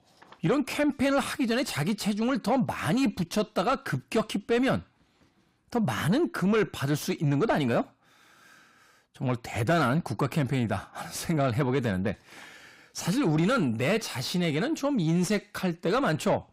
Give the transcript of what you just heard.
이런 캠페인을 하기 전에 자기 체중을 더 많이 붙였다가 급격히 빼면 더 많은 금을 받을 수 있는 것 아닌가요? 정말 대단한 국가 캠페인이다 하는 생각을 해보게 되는데 사실 우리는 내 자신에게는 좀 인색할 때가 많죠.